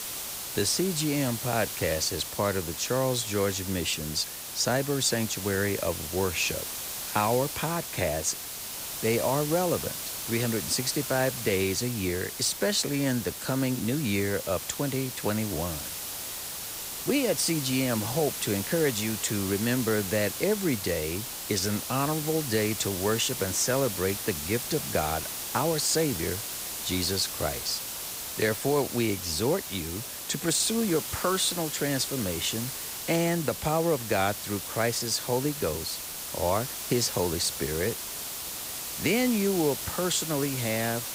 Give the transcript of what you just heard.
The CGM podcast is part of the Charles George Mission's Cyber Sanctuary of Worship. Our podcasts, they are relevant 365 days a year, especially in the coming new year of 2021. We at CGM hope to encourage you to remember that every day is an honorable day to worship and celebrate the gift of God, our Savior, Jesus Christ. Therefore, we exhort you to pursue your personal transformation and the power of God through Christ's Holy Ghost or His Holy Spirit. Then you will personally have